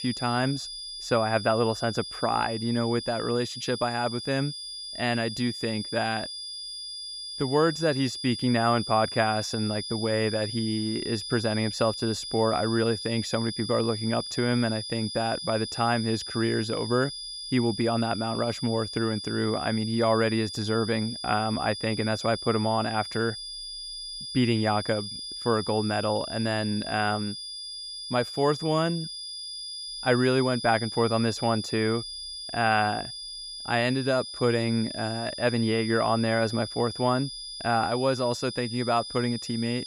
times. So I have that little sense of pride, you know, with that relationship I have with him. And I do think that the words that he's speaking now in podcasts and like the way that he is presenting himself to the sport, I really think so many people are looking up to him. And I think that by the time his career is over, he will be on that Mount Rushmore through and through. I mean, he already is deserving, um, I think. And that's why I put him on after beating Jakob for a gold medal. And then um, my fourth one, I really went back and forth on this one, too. Uh, I ended up putting uh, Evan Yeager on there as my fourth one. Uh, I was also thinking about putting a